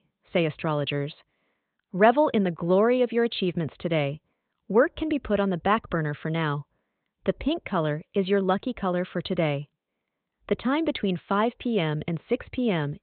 say astrologers. Revel in the glory of your achievements today. Work can be put on the back burner for now. The pink color is your lucky color for today. The time between 5 p.m. and 6 p.m.